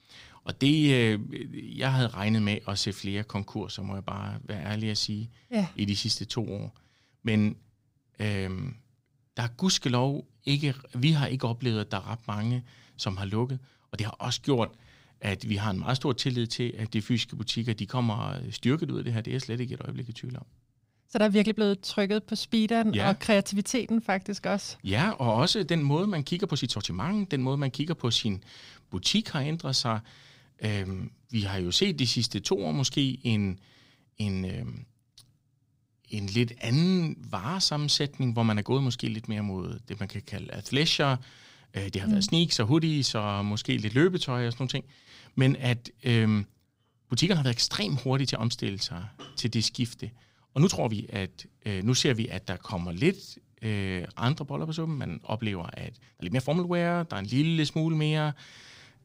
Og det, jeg havde regnet med at se flere konkurser, må jeg bare være ærlig at sige, ja. i de sidste to år. Men øh, der er gudskelov, vi har ikke oplevet, at der er ret mange, som har lukket. Og det har også gjort, at vi har en meget stor tillid til, at de fysiske butikker de kommer styrket ud af det her. Det er jeg slet ikke et øjeblik i tvivl om. Så der er virkelig blevet trykket på speederen ja. og kreativiteten faktisk også? Ja, og også den måde, man kigger på sit sortiment, den måde, man kigger på, sin butik har ændret sig. Øhm, vi har jo set de sidste to år måske en, en, øhm, en lidt anden varesammensætning, hvor man er gået måske lidt mere mod det, man kan kalde at øh, Det har mm. været sneaks og hoodies og måske lidt løbetøj og sådan noget. Men at... Øhm, butikkerne har været ekstremt hurtige til at omstille sig til det skifte. Og nu tror vi, at nu ser vi, at der kommer lidt andre boller på suppen. Man oplever, at der er lidt mere formal wear, der er en lille smule mere